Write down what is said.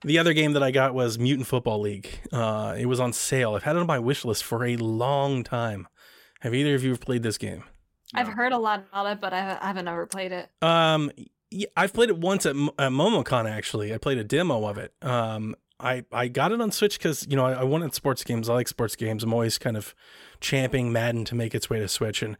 The other game that I got was Mutant Football League. Uh, it was on sale. I've had it on my wish list for a long time. Have either of you played this game? No. I've heard a lot about it, but I haven't ever played it. Um, yeah, I've played it once at, M- at Momocon. Actually, I played a demo of it. Um, I, I got it on Switch because you know I, I wanted sports games. I like sports games. I'm always kind of champing Madden to make its way to Switch, and